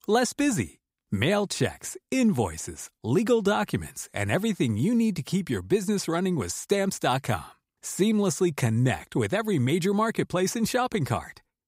less busy. Mail checks, invoices, legal documents, and everything you need to keep your business running with Stamps.com seamlessly connect with every major marketplace and shopping cart.